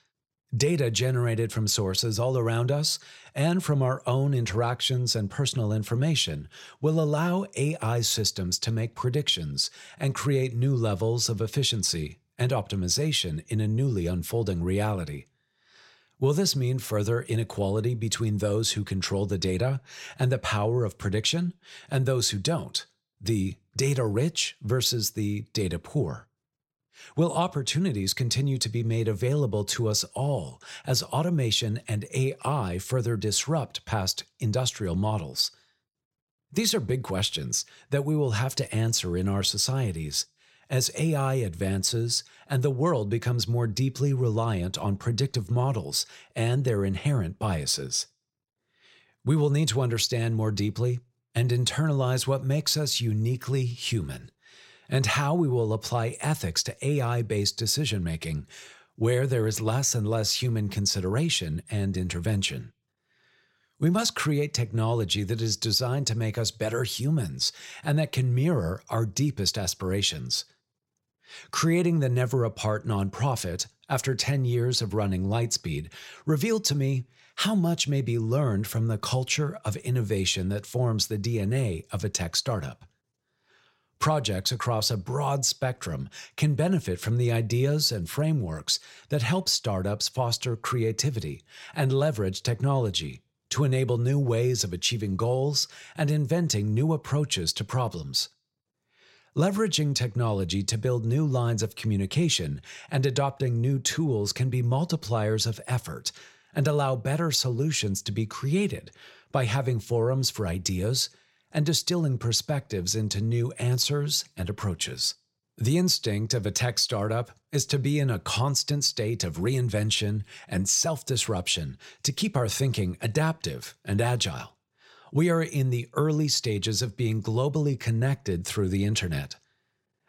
Data generated from sources all around us and from our own interactions and personal information will allow AI systems to make predictions and create new levels of efficiency and optimization in a newly unfolding reality. Will this mean further inequality between those who control the data and the power of prediction and those who don't? The data rich versus the data poor. Will opportunities continue to be made available to us all as automation and AI further disrupt past industrial models? These are big questions that we will have to answer in our societies as AI advances and the world becomes more deeply reliant on predictive models and their inherent biases. We will need to understand more deeply and internalize what makes us uniquely human. And how we will apply ethics to AI based decision making, where there is less and less human consideration and intervention. We must create technology that is designed to make us better humans and that can mirror our deepest aspirations. Creating the Never Apart nonprofit after 10 years of running Lightspeed revealed to me how much may be learned from the culture of innovation that forms the DNA of a tech startup. Projects across a broad spectrum can benefit from the ideas and frameworks that help startups foster creativity and leverage technology to enable new ways of achieving goals and inventing new approaches to problems. Leveraging technology to build new lines of communication and adopting new tools can be multipliers of effort and allow better solutions to be created by having forums for ideas. And distilling perspectives into new answers and approaches. The instinct of a tech startup is to be in a constant state of reinvention and self disruption to keep our thinking adaptive and agile. We are in the early stages of being globally connected through the internet.